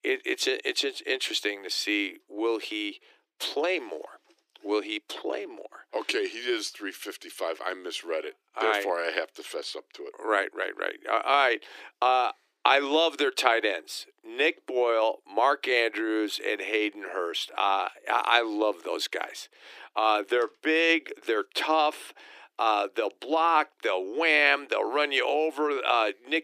it, it's, a, it's, a, it's interesting to see will he play more Will he play more? Okay, he is three fifty-five. I misread it, therefore right. I have to fess up to it. Right, right, right. All right, uh, I love their tight ends: Nick Boyle, Mark Andrews, and Hayden Hurst. Uh, I-, I love those guys. Uh, they're big. They're tough. Uh, they'll block. They'll wham. They'll run you over. Uh,